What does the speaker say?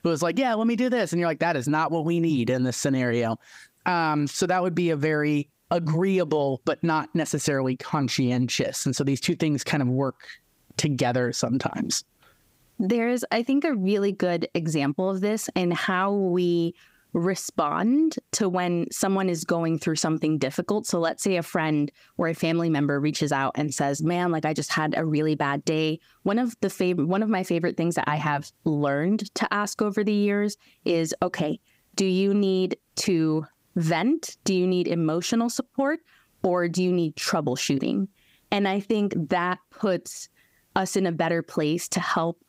who is like, yeah, let me do this, and you're like, that is not what we need in this scenario. Um, so that would be a very agreeable but not necessarily conscientious. And so these two things kind of work together sometimes. There is, I think, a really good example of this in how we respond to when someone is going through something difficult so let's say a friend or a family member reaches out and says man like i just had a really bad day one of the favorite one of my favorite things that i have learned to ask over the years is okay do you need to vent do you need emotional support or do you need troubleshooting and i think that puts us in a better place to help